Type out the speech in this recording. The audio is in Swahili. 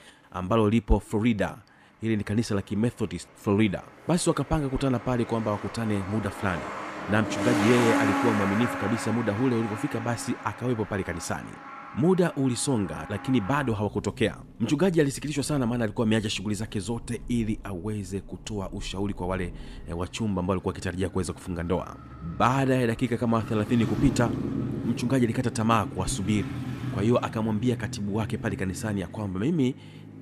ambalo lipo florida ili ni kanisa la like ki forida basi wakapanga kutana pale kwamba wakutane muda fulani na mchungaji yeye alikuwa mwaminifu kabisa muda ule ulivyofika basi akawepo pale kanisani muda ulisonga lakini bado hawakutokea mchungaji alisikitishwa sana maana alikuwa ameaca shughuli zake zote ili aweze kutoa ushauri kwa wale eh, wachumba ambao liua akitarajia kuweza kufunga ndoa baada ya dakika kama thelahi kupita mchungaji alikata tamaa kwasubiri kwa hiyo akamwambia katibu wake pale kanisani ya kwamba mimi